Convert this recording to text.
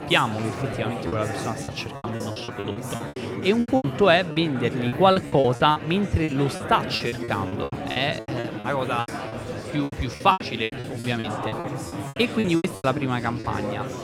che effettivamente quella persona sta cercando il nostro prodotto. E un conto è vendergli qualcosa mentre lo sta cercando. È eh, una cosa più, più facile, ovviamente. E quindi, questa è la prima campagna.